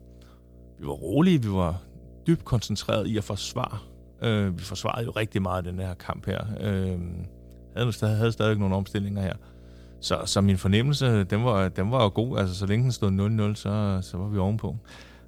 vi var rolige, vi var dybt koncentreret i at forsvare. Øh, vi forsvarede jo rigtig meget den der her kamp her. Øh, havde, stad- havde stadig ikke nogle omstillinger her? Så, så min fornemmelse dem var, var god. Altså, så længe den stod 0-0, så, så var vi ovenpå.